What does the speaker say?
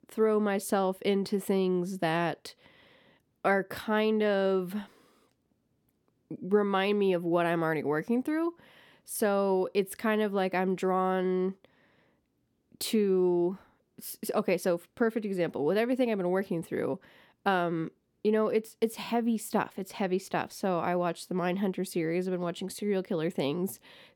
throw myself into things that are kind of remind me of what i'm already working through. So, it's kind of like i'm drawn to okay, so perfect example, with everything i've been working through, um, you know, it's it's heavy stuff. It's heavy stuff. So, i watch the mind hunter series, i've been watching serial killer things,